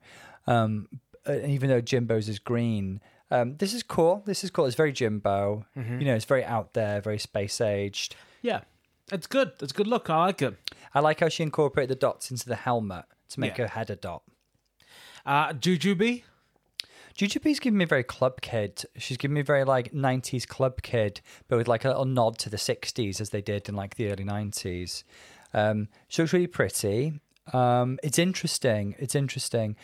and even though Jimbo's is green. Um, this is cool. This is cool. It's very Jimbo. Mm-hmm. You know, it's very out there, very space aged. Yeah, it's good. It's a good look. I like it. I like how she incorporated the dots into the helmet to make yeah. her head a dot. Uh, Jujubee? Jujubee's giving me a very club kid. She's giving me a very like 90s club kid, but with like a little nod to the 60s as they did in like the early 90s. Um, she looks really pretty. Um, it's interesting. It's interesting.